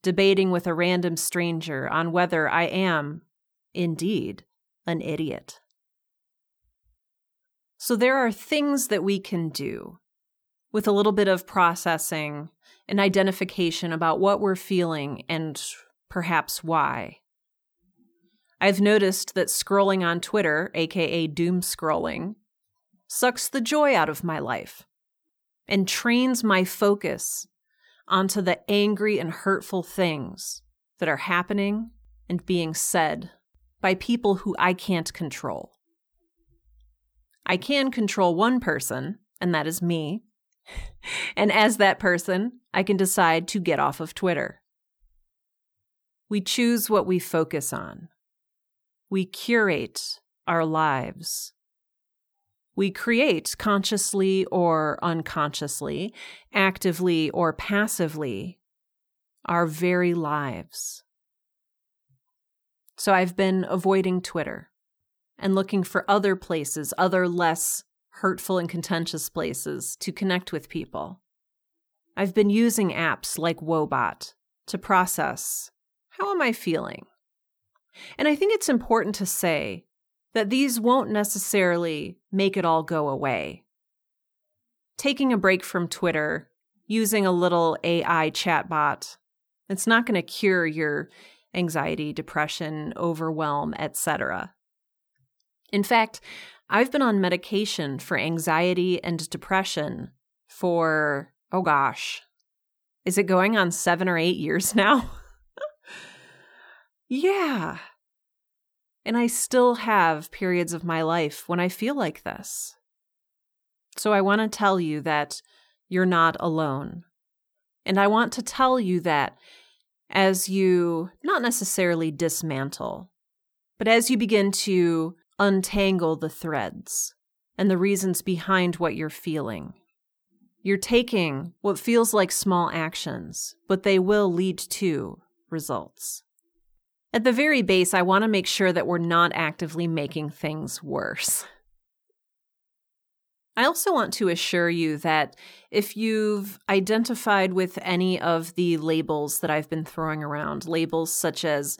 debating with a random stranger on whether I am, indeed, an idiot. So there are things that we can do. With a little bit of processing and identification about what we're feeling and perhaps why. I've noticed that scrolling on Twitter, aka doom scrolling, sucks the joy out of my life and trains my focus onto the angry and hurtful things that are happening and being said by people who I can't control. I can control one person, and that is me. And as that person, I can decide to get off of Twitter. We choose what we focus on. We curate our lives. We create consciously or unconsciously, actively or passively, our very lives. So I've been avoiding Twitter and looking for other places, other less. Hurtful and contentious places to connect with people. I've been using apps like Wobot to process how am I feeling? And I think it's important to say that these won't necessarily make it all go away. Taking a break from Twitter, using a little AI chatbot, it's not going to cure your anxiety, depression, overwhelm, etc. In fact, I've been on medication for anxiety and depression for, oh gosh, is it going on seven or eight years now? yeah. And I still have periods of my life when I feel like this. So I want to tell you that you're not alone. And I want to tell you that as you not necessarily dismantle, but as you begin to Untangle the threads and the reasons behind what you're feeling. You're taking what feels like small actions, but they will lead to results. At the very base, I want to make sure that we're not actively making things worse. I also want to assure you that if you've identified with any of the labels that I've been throwing around, labels such as,